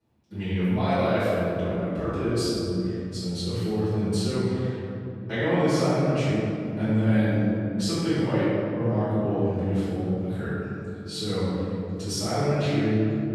the meaning of my life and do I have a purpose and so and so forth and so I go on this silent retreat and then something quite remarkable and beautiful occurred so it's a silent retreat